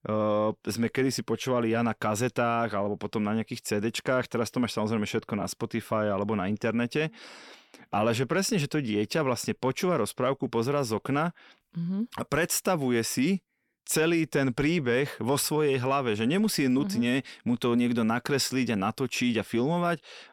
uh, sme kedysi počúvali ja na kazetách alebo potom na nejakých cd čkách teraz to máš samozrejme všetko na Spotify alebo na internete, ale že presne, že to dieťa vlastne počúva rozprávku, pozera z okna uh-huh. a predstavuje si celý ten príbeh vo svojej hlave, že nemusí nutne mm-hmm. mu to niekto nakresliť a natočiť a filmovať,